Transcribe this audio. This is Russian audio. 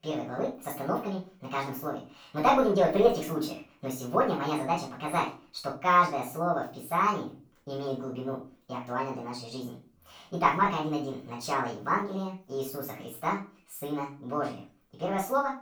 первой главы с остановками на каждом слове. Мы так будем делать в редких случаях, но сегодня моя задача показать, что каждое слово в Писании имеет глубину и актуально для нашей жизни. Итак, Марка 1.1. Начало Евангелия Иисуса Христа – Сына Божия. И первое слово